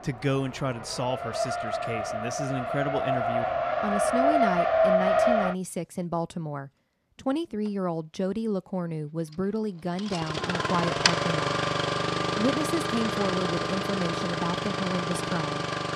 to go and try to solve her sister's case. And this is an incredible interview. On a snowy night in 1996 in Baltimore, 23 year old Jody LaCornu was brutally gunned down in a quiet parking lot. Witnesses came forward with information about the horrendous crime,